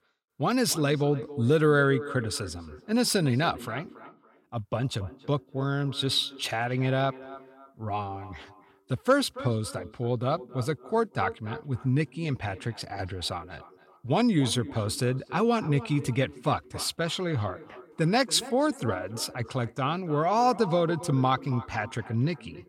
One is labeled Literary Criticism. Innocent enough, right? A bunch of bookworms just chatting it up. Wrong. The first post I pulled up was a court document with Nikki and Patrick's address on it. One user posted, I want Nikki to get fucked, especially hard. The next four threads I clicked on were all devoted to mocking Patrick and Nikki,